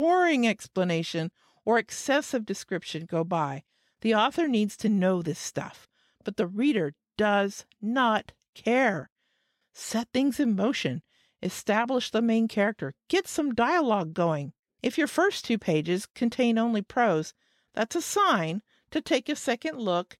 explanation or excessive description go by. The author needs to know this stuff, but the reader does not care. Set things in motion. Establish the main character. Get some dialogue going. If your first two pages contain only prose, that's a sign to take a second look